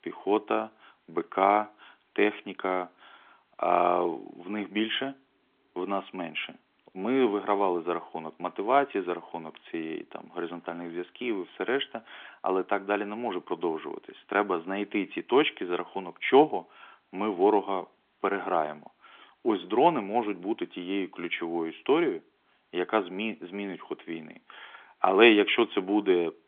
піхота, БК, техніка. А В них більше, в нас менше. Ми вигравали за рахунок мотивації, за рахунок цієї там горизонтальних зв'язків і все решта, але так далі не може продовжуватись. Треба знайти ці точки, за рахунок чого ми ворога переграємо. Ось дрони можуть бути тією ключовою історією, яка змі... змінить ход війни. Але якщо це буде